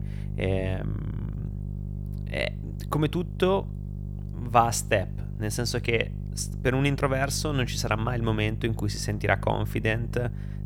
E, e, come tutto va a step, nel senso che st- per un introverso non ci sarà mai il momento in cui si sentirà confident